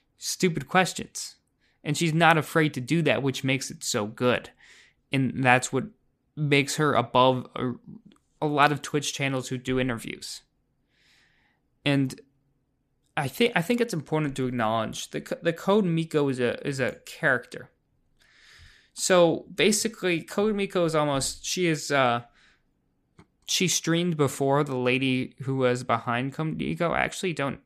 stupid questions. And she's not afraid to do that, which makes it so good. And that's what makes her above a, a lot of Twitch channels who do interviews. And I think I think it's important to acknowledge the co- the code Miko is a is a character. So basically, code Miko is almost she is uh, she streamed before the lady who was behind code Miko. I actually don't